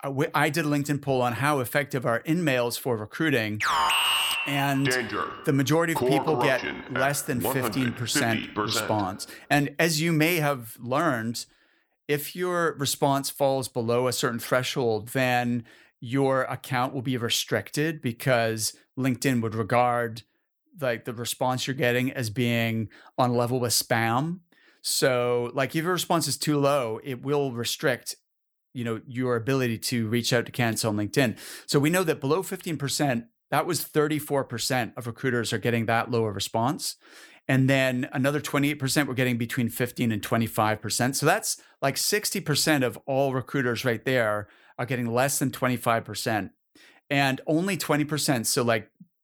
I, w- I did a LinkedIn poll on how effective are in mails for recruiting, and the majority of people get less than fifteen percent response. And as you may have learned, if your response falls below a certain threshold, then your account will be restricted because LinkedIn would regard like the response you're getting as being on a level with spam. So like if your response is too low, it will restrict, you know, your ability to reach out to cancel on LinkedIn. So we know that below 15%, that was 34% of recruiters are getting that low a response. And then another 28% were getting between 15 and 25%. So that's like 60% of all recruiters right there are getting less than 25%. And only 20%. So like